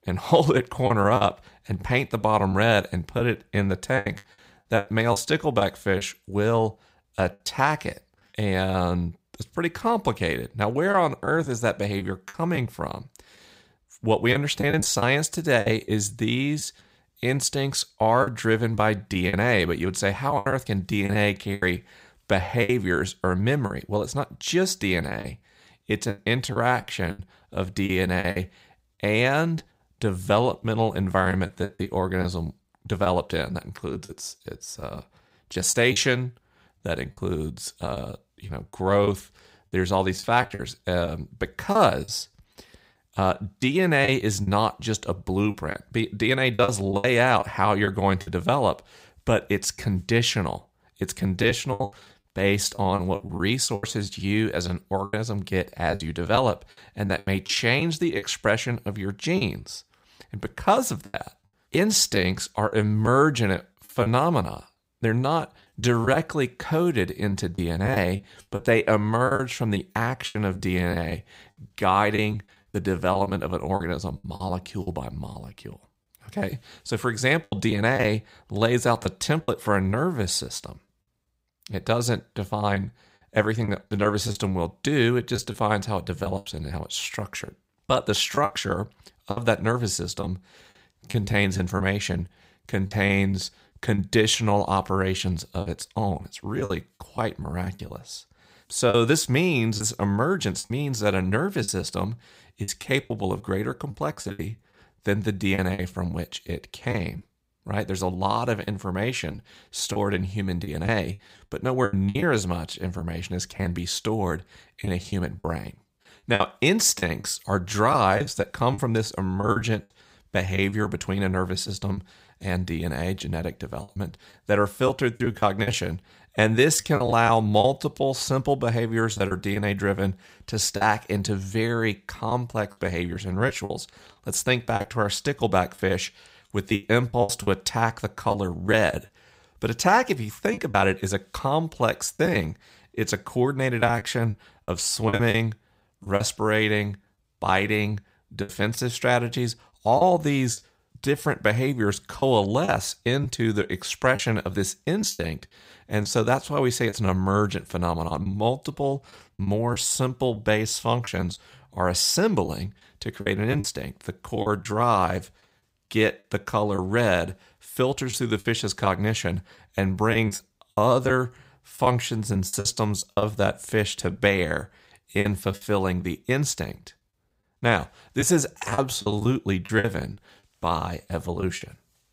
and hold it corner up and paint the bottom red and put it in the tank that male stickleback fish will attack it and it's pretty complicated now where on earth is that behavior coming from what we understand in science today is these instincts are driven by DNA but you would say how on earth can DNA carry behaviors or memory well it's not just DNA it's an interaction of DNA and developmental environment that the organism developed in that includes its, its uh, gestation that includes uh, you know growth there's all these factors um, because uh, DNA is not just a blueprint B- DNA does lay out how you're going to develop but it's conditional it's conditional based on what resources you as an organism get as you develop and that may change the expression of your genes and because of that, Instincts are emergent phenomena. They're not directly coded into DNA, but they emerge from the action of DNA guiding the development of an organism molecule by molecule. Okay, so for example, DNA lays out the template for a nervous system. It doesn't define everything that the nervous system will do, it just defines how it develops and how it's structured. But the structure of that nervous system. Contains information, contains conditional operations of its own. It's really quite miraculous. So, this means this emergence means that a nervous system is capable of greater complexity than the DNA from which it came, right? There's a lot of information stored in human DNA, but nowhere near as much information as can be stored in a human brain. Now, instincts are drives that come from this emergent. Behavior between a nervous system and DNA, genetic development, that are filtered through cognition. And this can allow multiple simple behaviors that are DNA driven to stack into very complex behaviors and rituals. Let's think back to our stickleback fish with the impulse to attack the color red. But attack, if you think about it, is a complex thing. It's a coordinated action of swimming, respirating, biting, defensive strategies. All these different behaviors coalesce into the expression of this instinct. And so that's why we say it's an emergent phenomenon. Multiple more simple base functions are assembling to create an instinct. The core drive, get the color red, filters through the fish's cognition and brings other functions and systems of that fish to bear in fulfilling the instinct. Now, this is absolutely driven by evolution.